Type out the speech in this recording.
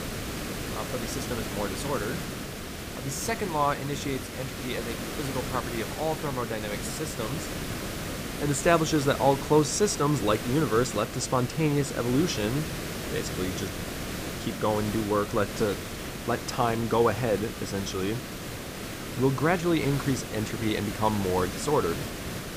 uh, for the system is more disordered. Uh, the second law initiates entropy as a physical property of all thermodynamic systems and establishes that all closed systems, like the universe, left to spontaneous evolution, basically just Keep going, do work, to let time go ahead, essentially, will gradually increase entropy and become more disordered.